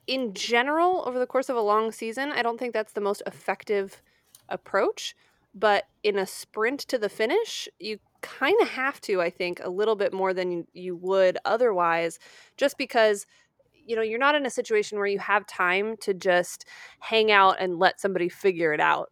in general, over the course of a long season, I don't think that's the most effective approach but in a sprint to the finish you kind of have to i think a little bit more than you would otherwise just because you know you're not in a situation where you have time to just hang out and let somebody figure it out